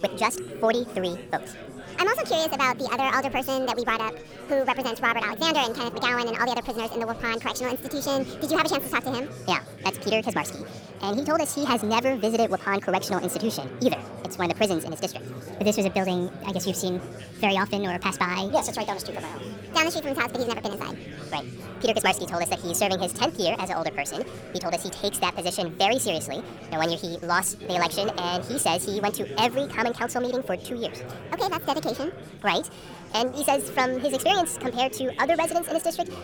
with just 43 votes. I'm also curious about the other older person that we brought up who represents Robert Alexander and Kenneth McGowan and all the other prisoners in the Wapan Correctional Institution. Did you have a chance to talk to him? Yeah, that's Peter Kazmarski. And he told us he has never visited Wapan Correctional Institution either, it's one of the prisons in his district. But this was a building I guess you've seen very often or passed by. Yes, it's right down the street from my house. Down the street from his house, but he's never been inside. Right. Peter Kosmarski told us that he's serving his 10th year as an older person. He told us he takes that position very seriously. You know, one year he lost the election, and he says he went to every common council meeting for two years. Okay, that's dedication. Right. And he says, from his experience compared to other residents in his district,